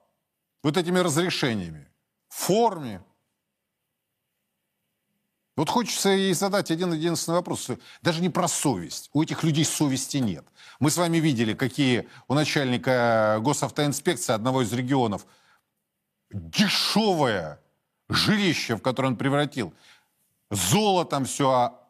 вот этими разрешениями в форме. Вот хочется ей задать один единственный вопрос даже не про совесть. У этих людей совести нет. Мы с вами видели, какие у начальника госавтоинспекции одного из регионов дешевое жилище, в которое он превратил, золотом все